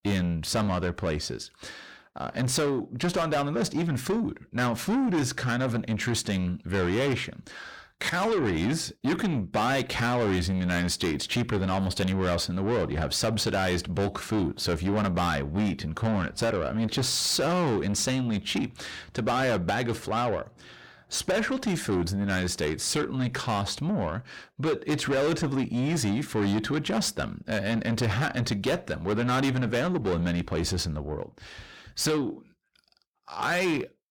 in some other places. Uh, and so just on down the list even food. Now food is kind of an interesting variation. Calories, you can buy calories in the United States cheaper than almost anywhere else in the world. You have subsidized bulk food. So if you want to buy wheat and corn, etc., I mean it's just so insanely cheap to buy a bag of flour. Specialty foods in the United States certainly cost more, but it's relatively easy for you to adjust them and, and, to, ha- and to get them where they're not even available in many places in the world. So I,